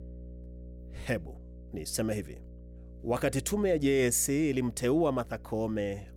hebu ni seme hivi wakati tume ya jc ilimteua mathakome